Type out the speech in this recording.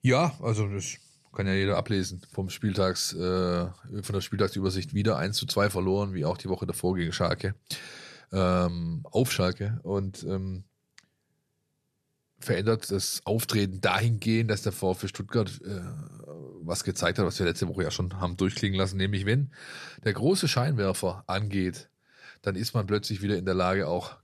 Ja, also das kann ja jeder ablesen. Vom Spieltags, äh, von der Spieltagsübersicht wieder 1 zu 2 verloren, wie auch die Woche davor gegen Schalke. Ähm, auf Schalke und ähm, verändertes Auftreten dahingehend, dass der Vorfeld für Stuttgart äh, was gezeigt hat, was wir letzte Woche ja schon haben durchklingen lassen, nämlich wenn der große Scheinwerfer angeht, dann ist man plötzlich wieder in der Lage, auch